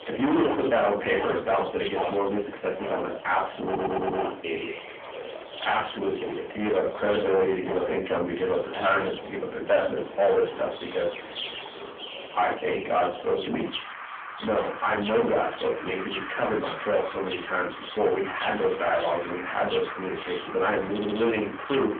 if you were to put that on paper and balance it against worldly successes, I'm an absolute idiot. Absolute idiot to give up credibility, to give up income, to give up retirements, to give up investments, all this stuff, because I think God spoke to me. No, I know God spoke to me because He's covered my trail so many times before. We've had those dialogues and we've had those communications, and I am living proof